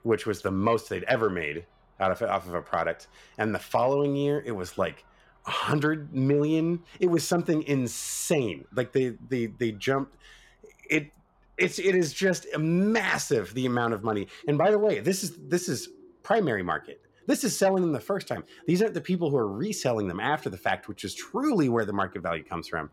which was the most they'd ever made out of off of a product. And the following year it was like 100 million. It was something insane. Like they they they jumped it. It's, it is just a massive the amount of money and by the way this is this is primary market this is selling them the first time these aren't the people who are reselling them after the fact which is truly where the market value comes from